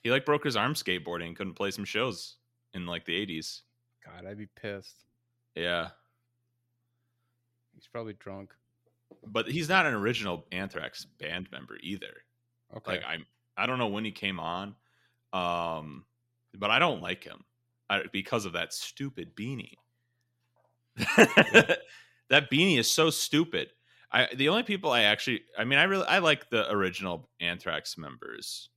He, like, broke his arm skateboarding. Couldn't play some shows in, like, the 80s. God, I'd be pissed. Yeah. He's probably drunk. But he's not an original anthrax band member either okay like, i'm I don't know when he came on um but I don't like him I, because of that stupid beanie that beanie is so stupid i the only people i actually i mean i really i like the original anthrax members